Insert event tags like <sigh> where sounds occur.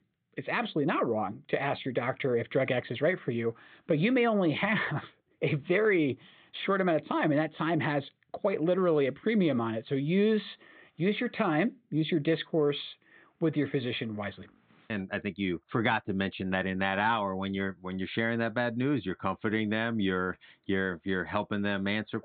It's absolutely not wrong to ask your doctor if Drug X is right for you, but you may only have. <laughs> A very short amount of time, and that time has quite literally a premium on it. So use, use your time, use your discourse with your physician wisely. And I think you forgot to mention that in that hour when you're when you're sharing that bad news, you're comforting them, you're, you're, you're helping them answer